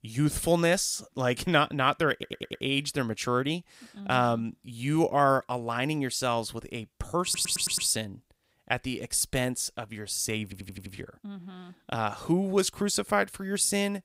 youthfulness, like not not their age, their maturity, mm-hmm. um, you are aligning yourselves with a person." At the expense of your Savior, mm-hmm. uh, who was crucified for your sin,